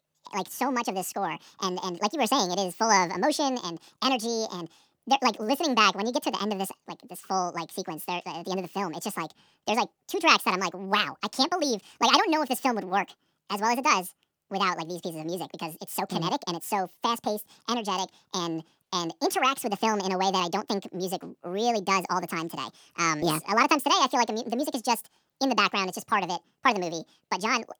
like so much of this score and and like you were saying it is full of emotion and energy and they're like listening back when you get to the end of this like this full like sequence there at the end of the film it's just like there's like two tracks that I'm like wow I can't believe like I don't know if this film would work as well as it does without like these pieces of music because it's so kinetic mm. and it's so fast-paced energetic and and interacts with the film in a way that I don't think music really does all the time today. Um yeah. a lot of times today I feel like a mu- the music is just in the background. It's just part of it, part of the movie, but John